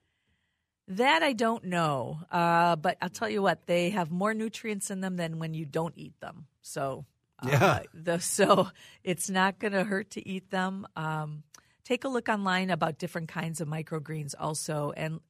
That I don't know, uh, but I'll tell you what, they have more nutrients in them than when you don't eat them. So uh, yeah. the, so it's not going to hurt to eat them. Um, take a look online about different kinds of microgreens also, and,